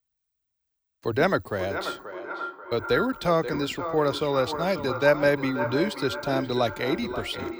for Democrats. But they were talking this report I saw last night that that may be reduced this time to like eighty mm-hmm.